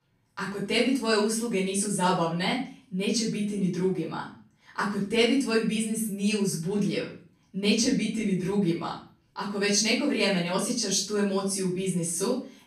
Ako tebi tvoje usluge nisu zabavne, neće biti ni drugima. Ako tebi tvoj biznis nije uzbudljiv, neće biti ni drugima. Ako već neko vrijeme ne osjećaš tu emociju u biznisu,